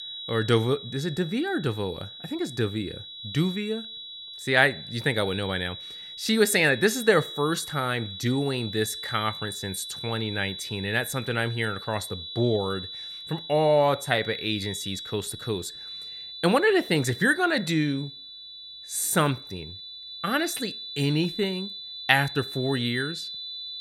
or Devo- is it DaVia or Davoa? I think it's DeVia. DuVia? See, I you think I would know by now. She was saying that this is their first time doing this conference since 2019, and that's something I'm hearing across the board from all type of agencies, coast to coast. And one of the things, if you're gonna do something, honestly anything after four years,